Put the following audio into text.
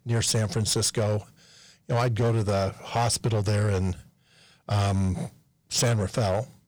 near San Francisco. You know, I'd go to the hospital there in um, San Rafael